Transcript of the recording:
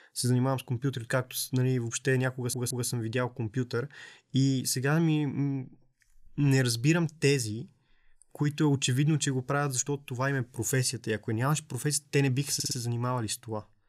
се занимавам с компютър, както нали въобще някога съм видял компютър и сега ми не разбирам тези, които е очевидно, че го правят, защото това им е професията и ако нямаш професия, те не биха се занимавали с това.